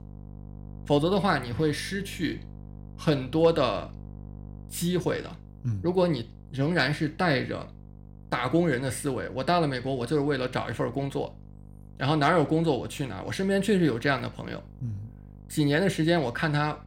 ，否则的话，你会失去很多的机会的。嗯，如果你仍然是带着打工人的思维，我到了美国，我就是为了找一份工作。然后哪有工作我去哪，我身边确实有这样的朋友，嗯，几年的时间我看他